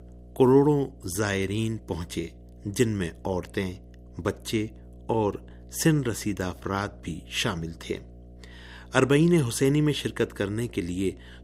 کروڑوں زائرین پہنچے جن میں عورتیں بچے اور سن رسیدہ افراد بھی شامل تھے اربعین حسینی میں شرکت کرنے کے لیے